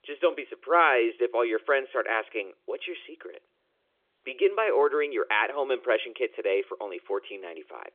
just don't be surprised if all your friends start asking what's your secret begin by ordering your at-home impression kit today for only